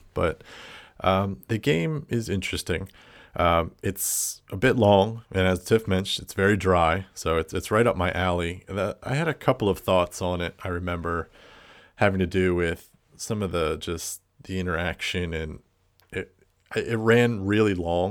But um, the game is interesting. Uh, it's a bit long, and as Tiff mentioned, it's very dry. So it's it's right up my alley. And I had a couple of thoughts on it. I remember having to do with some of the just the interaction, and it it ran really